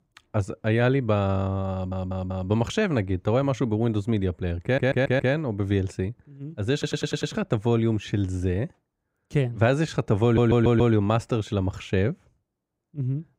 אז היה לי במחשב נגיד, אתה רואה משהו בווינדוס מידיה פלייר, כן? או ב-VLC, אז יש לך את הווליום של זה, כן, ואז יש לך את הווליום מאסטר של המחשב,